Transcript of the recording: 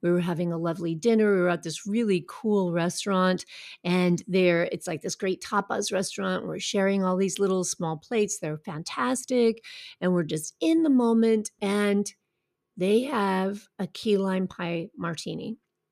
we were having a lovely dinner we were at this really cool restaurant and there it's like this great tapas restaurant we're sharing all these little small plates they're fantastic and we're just in the moment and they have a key lime pie martini